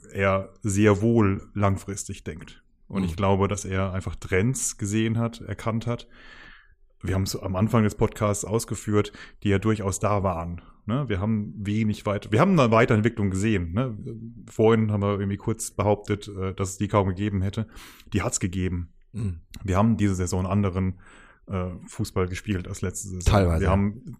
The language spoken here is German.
er sehr wohl langfristig denkt. Und mhm. ich glaube, dass er einfach Trends gesehen hat, erkannt hat. Wir haben es am Anfang des Podcasts ausgeführt, die ja durchaus da waren. Ne, wir haben wenig weiter, wir haben eine Weiterentwicklung gesehen. Ne? Vorhin haben wir irgendwie kurz behauptet, dass es die kaum gegeben hätte. Die hat es gegeben. Mhm. Wir haben diese Saison anderen Fußball gespielt als letzte Saison. Teilweise. Wir haben